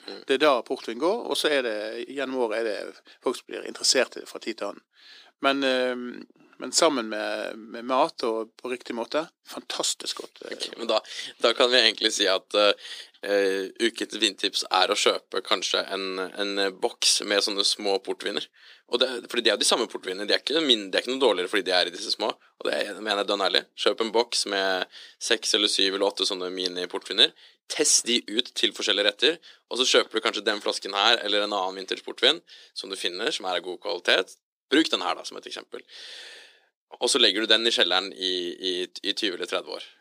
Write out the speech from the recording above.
Mm. Det er da portvin går, og så er det gjennom året folk blir interesserte fra tid til annen. Men, men sammen med, med mat og på riktig måte fantastisk godt. Okay, men da, da kan vi egentlig si at uh, uh, ukens vindtips er å kjøpe kanskje en, en boks med sånne små portviner. Fordi de er jo de samme portvinene. De, de er ikke noe dårligere fordi de er i disse små. og det er, jeg mener jeg Kjøp en boks med seks eller syv eller åtte sånne miniportviner. Test de ut til forskjellige retter. Og så kjøper du kanskje den flasken her eller en annen vinters portvin som du finner, som er av god kvalitet. Bruk den her da, som et eksempel. Og så legger du den i kjelleren i, i, i 20 eller 30 år.